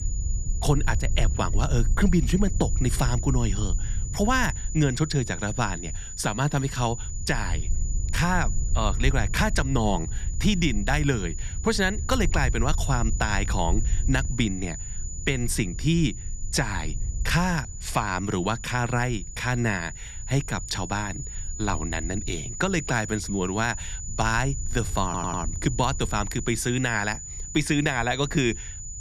คนอาจจะแอบหวังว่าเคอรอื่องบินช่วยมันตกในฟาร์มกูน่อยเหอะเพราะว่าเงินชดเชยจากรัฐบาลเนี่ยสามารถทําให้เขาจ่ายค่าเออเรียกว่าค่าจำงที่ดินได้เลยเพราะฉะนั้นก็เลยกลายเป็นว่าความตายของนักบินเนี่ยเป็นสิ่งที่จ่ายค่าฟาร์มหรือว่าค่าไรค่านาให้กับชาวบ้านเหล่านั้นนั่นเองก็เลยกลายเป็นสมมติว่า buy the farm คือ bought the Far มคือไปซื้อนาแล้วไปซื้อนาแล้วก็คือ